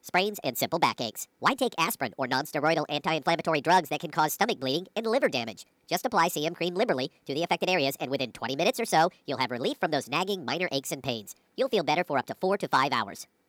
sprains, and simple backaches. Why take aspirin or non steroidal anti inflammatory drugs that can cause stomach bleeding and liver damage? Just apply CM Cream liberally. To the affected areas, and within 20 minutes or so, you'll have relief from those nagging, minor aches and pains. You'll feel better for up to four to five hours.